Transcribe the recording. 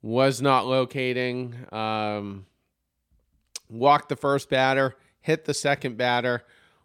was not locating. Um, walked the first batter, hit the second batter.